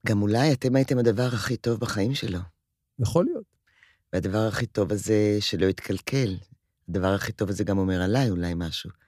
גם אולי אתם הייתם הדבר הכי טוב בחיים שלו. יכול להיות. והדבר הכי טוב הזה שלא התקלקל. הדבר הכי טוב הזה גם אומר עליי אולי משהו.